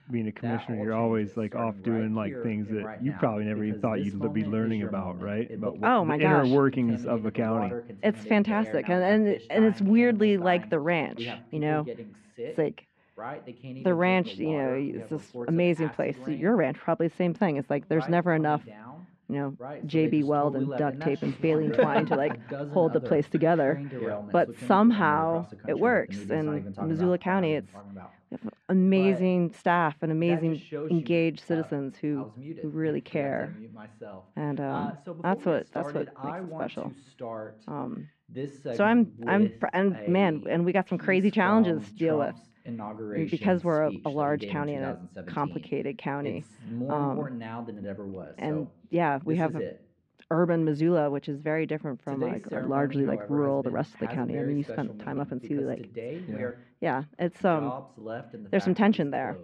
being a commissioner, you're always like off doing like things that you probably never even thought you'd be learning about, right? About what, oh, the my inner gosh. workings of a county. It's fantastic. And, and and it's weirdly like the ranch, you know, it's like the ranch, you know, it's this amazing place. Your ranch, probably the same thing. It's like there's never enough, you know. J.B. Weld and duct tape and baling twine to like hold the place together. Yeah. But somehow it works. And in Missoula County, it's we have amazing staff and amazing engaged citizens who who really care. And um, that's what that's what makes it special. Um, so I'm I'm and man and we got some crazy challenges to deal with I mean, because we're a, a large county and a complicated county, um, and yeah, we have a urban Missoula which is very different from like our largely like rural the rest of the county. I mean you spent time up in Sealy Lake. It's, yeah. Yeah. It's um there's some tension there.